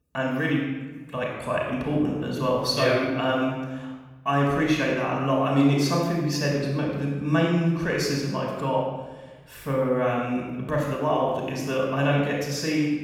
and really. Like, quite important as well. So, yeah. um, I appreciate that a lot. I mean, it's something we said. It was the main criticism I've got for um, Breath of the Wild is that I don't get to see